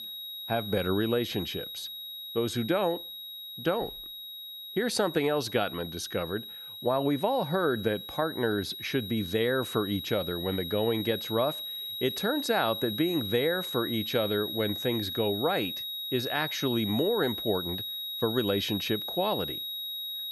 have better relationships. Those who don't, don't. Here's something else Gottman discovered. While we've all heard that partners should be there for each other when the going gets rough, it turns out that being there for each other when things go right is actually more important for relationship quality.